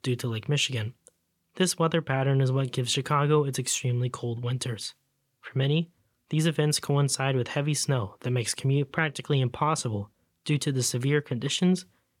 due to Lake Michigan. This weather pattern is what gives Chicago its extremely cold winters. For many, these events coincide with heavy snow that makes commute practically impossible due to the severe conditions